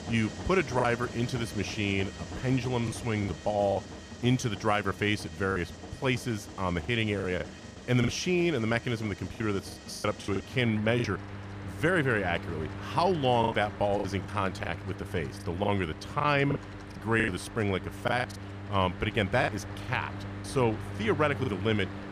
You put a driver into this machine. A pendulum swings a ball into the driver face at various places on the hitting area, and the machine and the mechanism, the computer that's set up to it, can measure very, very accurately how long that ball is in contact with the face. The longer the time, the greater the spring-like effect. Um, but again, that is capped. So theoretically, the limit